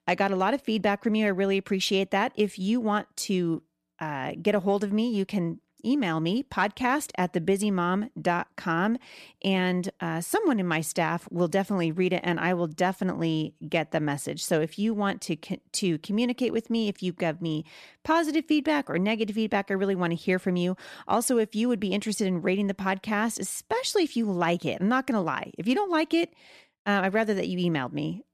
I got a lot of feedback from you. I really appreciate that. If you want to uh, get a hold of me, you can email me podcast at the busy mom.com and uh, someone in my staff will definitely read it and i will definitely get the message so if you want to co- to communicate with me if you give me positive feedback or negative feedback i really want to hear from you also if you would be interested in rating the podcast especially if you like it i'm not gonna lie if you don't like it uh, I'd rather that you emailed me